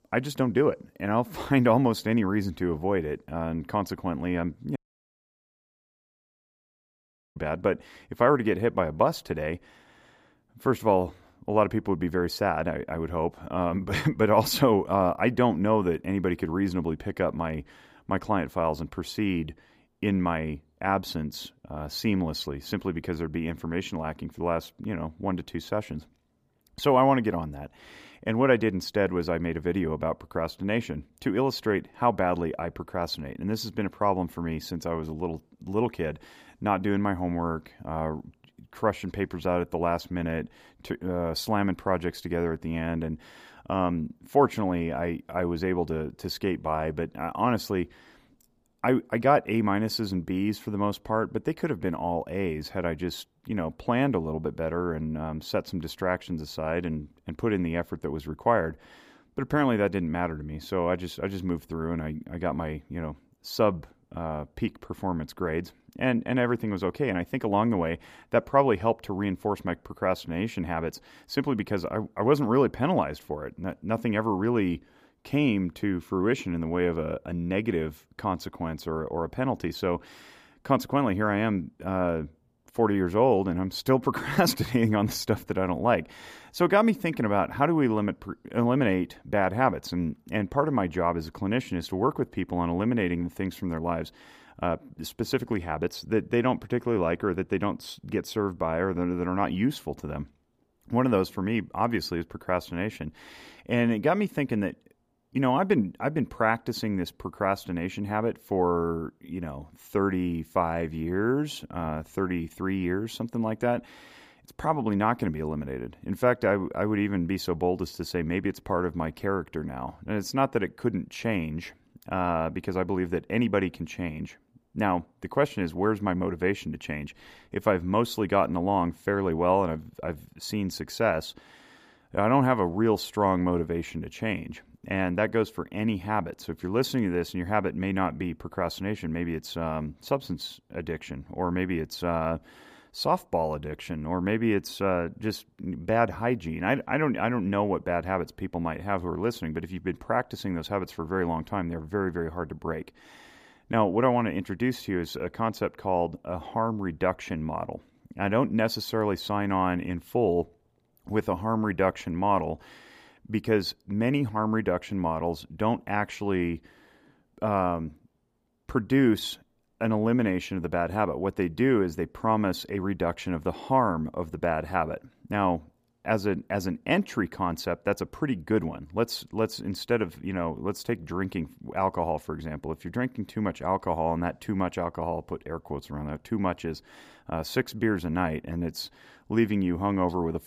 i just don't do it and i'll find almost any reason to avoid it uh, and consequently i'm you too bad but if i were to get hit by a bus today first of all a lot of people would be very sad i, I would hope um, but, but also uh, i don't know that anybody could reasonably pick up my my client files and proceed in my absence uh, seamlessly simply because there'd be information lacking for the last you know one to two sessions so, I want to get on that. And what I did instead was I made a video about procrastination to illustrate how badly I procrastinate. And this has been a problem for me since I was a little little kid, not doing my homework, uh, crushing papers out at the last minute, to, uh, slamming projects together at the end. And um, fortunately, I, I was able to, to skate by. But I, honestly, I, I got A minuses and Bs for the most part, but they could have been all As had I just. You know, planned a little bit better and um, set some distractions aside and and put in the effort that was required, but apparently that didn't matter to me. So I just I just moved through and I, I got my you know sub uh, peak performance grades and and everything was okay. And I think along the way that probably helped to reinforce my procrastination habits simply because I, I wasn't really penalized for it. Not, nothing ever really came to fruition in the way of a, a negative consequence or or a penalty. So consequently, here I am. Uh, Forty years old, and I'm still procrastinating on the stuff that I don't like. So it got me thinking about how do we limit, pr- eliminate bad habits. And and part of my job as a clinician is to work with people on eliminating the things from their lives, uh, specifically habits that they don't particularly like or that they don't get served by or that, that are not useful to them. One of those for me, obviously, is procrastination. And it got me thinking that. You know, I've been, I've been practicing this procrastination habit for, you know, 35 years, uh, 33 years, something like that. It's probably not going to be eliminated. In fact, I, w- I would even be so bold as to say maybe it's part of my character now. And it's not that it couldn't change, uh, because I believe that anybody can change. Now, the question is where's my motivation to change? If I've mostly gotten along fairly well and I've, I've seen success, I don't have a real strong motivation to change. And that goes for any habit. So, if you're listening to this and your habit may not be procrastination, maybe it's um, substance addiction, or maybe it's uh, softball addiction, or maybe it's uh, just bad hygiene. I, I, don't, I don't know what bad habits people might have who are listening, but if you've been practicing those habits for a very long time, they're very, very hard to break. Now, what I want to introduce to you is a concept called a harm reduction model. I don't necessarily sign on in full with a harm reduction model. Because many harm reduction models don't actually um, produce an elimination of the bad habit. What they do is they promise a reduction of the harm of the bad habit. Now, as an, as an entry concept, that's a pretty good one. Let's let's instead of you know let's take drinking alcohol for example. If you're drinking too much alcohol, and that too much alcohol I'll put air quotes around that too much is uh, six beers a night, and it's leaving you hungover with a